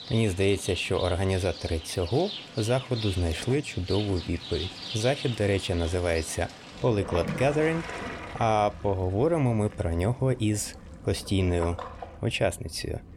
мені здається, що організатори цього заходу знайшли чудову відповідь. Захід, до речі, називається Polyglot Gathering, а поговоримо ми про нього із постійною учасницею